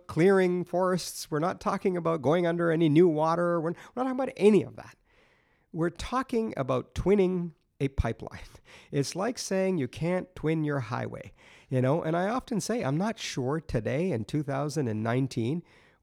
clearing forests we're not talking about going under any new water we're not talking about any of that we're talking about twinning a pipeline it's like saying you can't twin your highway you know and i often say i'm not sure today in 2019